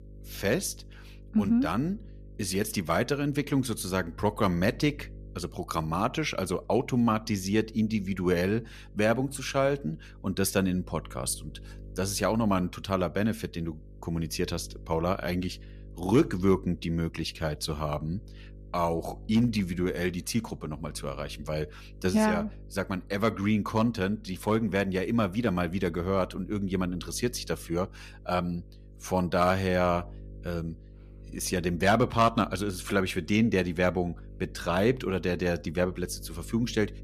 fest. Mhm. Und dann ist jetzt die weitere Entwicklung sozusagen programmatic, also programmatisch, also automatisiert individuell Werbung zu schalten und das dann in einen Podcast. Und das ist ja auch nochmal ein totaler Benefit, den du kommuniziert hast, Paula, eigentlich rückwirkend die Möglichkeit zu haben, auch individuell die Zielgruppe nochmal zu erreichen, weil das ja. ist ja, sagt man, evergreen Content. Die Folgen werden ja immer wieder mal wieder gehört und irgendjemand interessiert sich dafür. Ähm, von daher ähm, ist ja dem Werbepartner, also ist es ist, glaube ich, für den, der die Werbung betreibt oder der der die Werbeplätze zur Verfügung stellt,